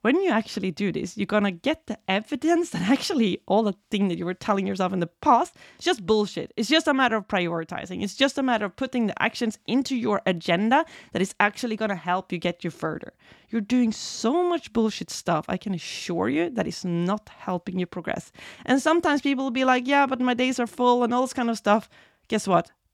when you actually do this, you're gonna get the evidence that actually all the thing that you were telling yourself in the past is just bullshit. It's just a matter of prioritizing. It's just a matter of putting the actions into your agenda that is actually gonna help you get you further. You're doing so much bullshit stuff. I can assure you that is not helping you progress. And sometimes people will be like, "Yeah, but my days are full and all this kind of stuff." Guess what?